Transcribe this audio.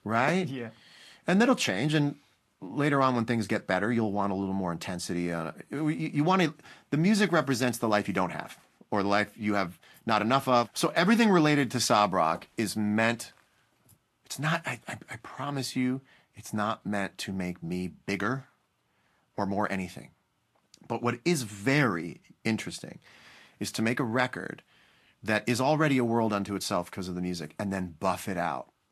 right? Yeah. And that'll change, and later on, when things get better, you'll want a little more intensity. Uh, you, you want a, the music represents the life you don't have, or the life you have not enough of. So everything related to sob rock is meant. It's not, I, I, I promise you, it's not meant to make me bigger or more anything. But what is very interesting is to make a record that is already a world unto itself because of the music and then buff it out